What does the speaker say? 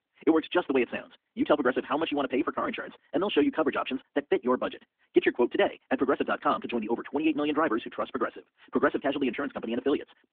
It works just the way it sounds. You tell Progressive how much you want to pay for car insurance, and they'll show you coverage options that fit your budget. Get your quote today at progressive.com to join the over 28 million drivers who trust Progressive. Progressive Casualty Insurance Company and Affiliates.